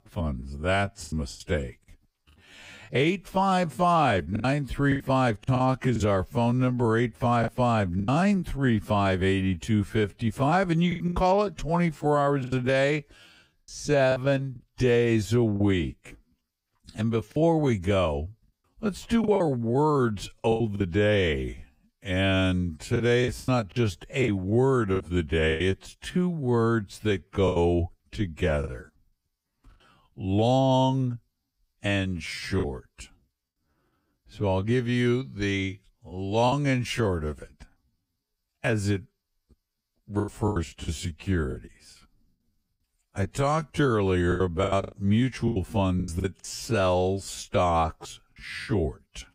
funds. That's a mistake. 855-935-TALK is our phone number. 855-935-8255. And you can call it 24 hours a day, seven days a week. And before we go, Let's do our words of oh, the day. And today it's not just a word of the day, it's two words that go together. Long and short. So I'll give you the long and short of it as it refers to securities. I talked earlier about mutual funds that sell stocks short.